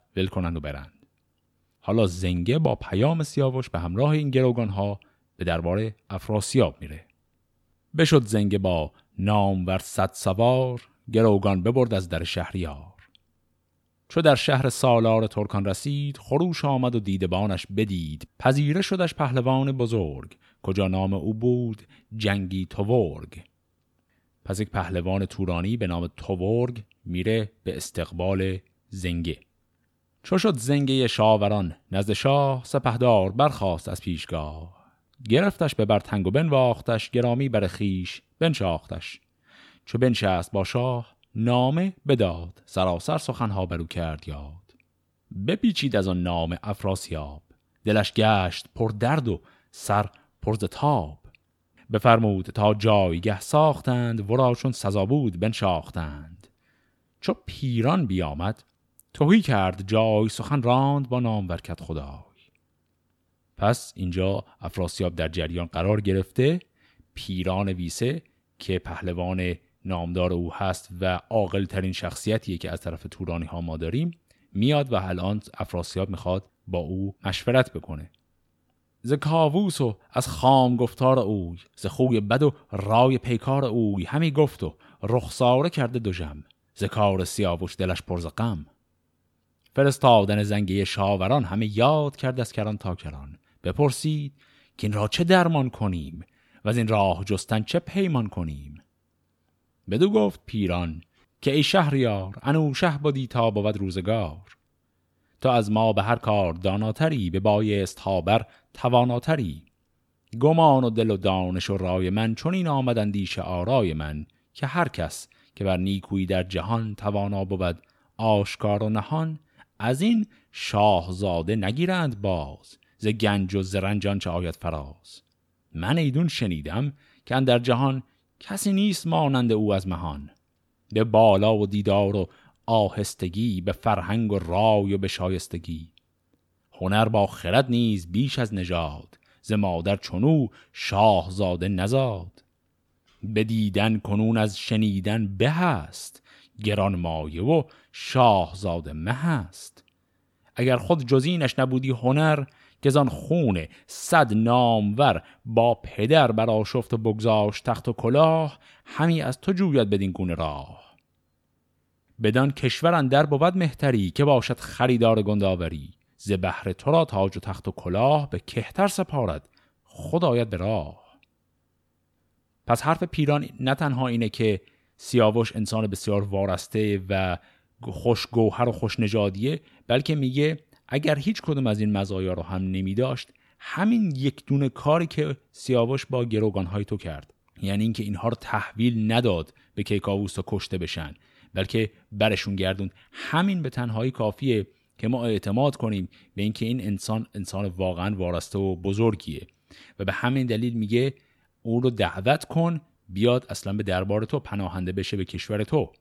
ول کنند و برند. حالا زنگه با پیام سیاوش به همراه این گروگان ها به درباره افراسیاب میره. بشد زنگه با نام ور سوار گروگان ببرد از در شهریار. چو در شهر سالار ترکان رسید خروش آمد و دیده بانش بدید پذیره شدش پهلوان بزرگ کجا نام او بود جنگی تو پس یک پهلوان تورانی به نام تورگ میره به استقبال زنگه چو شد زنگه شاوران نزد شاه سپهدار برخواست از پیشگاه گرفتش به بر تنگ و بنواختش گرامی بر خیش بنشاختش چو بنشست با شاه نامه بداد سراسر سخنها برو کرد یاد بپیچید از آن نامه افراسیاب دلش گشت پر درد و سر پرز تاب بفرمود تا جایگه ساختند و راشون سزا بود بنشاختند چو پیران بیامد توهی کرد جای سخن راند با نام ورکت خدای پس اینجا افراسیاب در جریان قرار گرفته پیران ویسه که پهلوان نامدار او هست و آقل ترین شخصیتیه که از طرف تورانی ها ما داریم میاد و الان افراسیاب میخواد با او مشورت بکنه ز و از خام گفتار اوی ز خوی بد و رای پیکار اوی همی گفت و رخساره کرده دو جم ز کار سیاوش دلش پر غم فرستادن زنگی شاوران همه یاد کرد از کران تا کران بپرسید که این را چه درمان کنیم و از این راه جستن چه پیمان کنیم بدو گفت پیران که ای شهریار انو شه بادی تا بود روزگار تا از ما به هر کار داناتری به بایست ها بر تواناتری گمان و دل و دانش و رای من چون این آمدندی آرای من که هر کس که بر نیکویی در جهان توانا بود آشکار و نهان از این شاهزاده نگیرند باز ز گنج و زرنجان چه آید فراز من ایدون شنیدم که در جهان کسی نیست مانند او از مهان به بالا و دیدار و آهستگی به فرهنگ و رای و به شایستگی هنر با خرد نیز بیش از نژاد ز مادر چونو شاهزاده نزاد به دیدن کنون از شنیدن بهست گران مایه و شاهزاده هست اگر خود جزینش نبودی هنر گزان خون صد نامور با پدر برا شفت و بگذاشت تخت و کلاه همی از تو جوید بدین گونه راه بدان کشور در بود مهتری که باشد خریدار گنداوری ز بحر تو را تاج و تخت و کلاه به کهتر سپارد خدا به راه پس حرف پیران نه تنها اینه که سیاوش انسان بسیار وارسته و خوشگوهر و خوشنجادیه بلکه میگه اگر هیچ کدوم از این مزایا رو هم نمی داشت همین یک دونه کاری که سیاوش با گروگانهای تو کرد یعنی اینکه اینها رو تحویل نداد به کیکاووس تا کشته بشن بلکه برشون گردون همین به تنهایی کافیه که ما اعتماد کنیم به اینکه این انسان انسان واقعا وارسته و بزرگیه و به همین دلیل میگه او رو دعوت کن بیاد اصلا به دربار تو پناهنده بشه به کشور تو